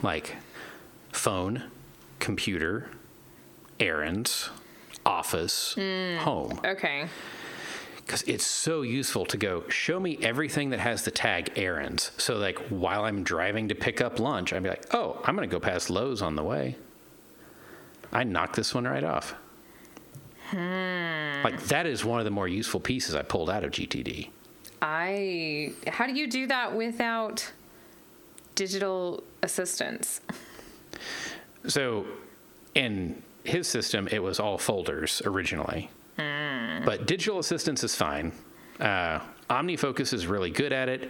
like phone, computer, errands, office, mm. home. Okay. Because it's so useful to go show me everything that has the tag errands. So like while I'm driving to pick up lunch, I'd be like, oh, I'm gonna go past Lowe's on the way. I knock this one right off. Hmm. Like that is one of the more useful pieces I pulled out of GTD. I. How do you do that without digital assistance? So, in his system, it was all folders originally. But digital assistance is fine. Uh, OmniFocus is really good at it.